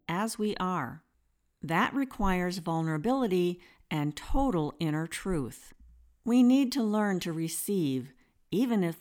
as we are. That requires vulnerability and total inner truth. We need to learn to receive, even if